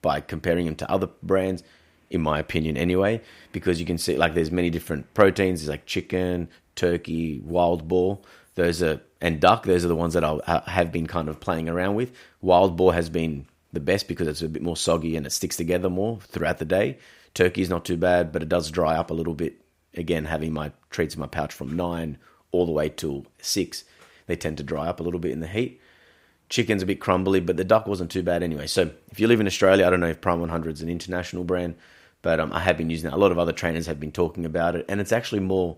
by comparing them to other brands, in my opinion, anyway. Because you can see, like, there's many different proteins. There's like chicken, turkey, wild boar. Those are and duck. Those are the ones that I have been kind of playing around with. Wild boar has been the best because it's a bit more soggy and it sticks together more throughout the day. Turkey is not too bad, but it does dry up a little bit. Again, having my treats in my pouch from nine all the way till six. They tend to dry up a little bit in the heat. Chicken's a bit crumbly, but the duck wasn't too bad anyway. So, if you live in Australia, I don't know if Prime 100 is an international brand, but um, I have been using that. A lot of other trainers have been talking about it, and it's actually more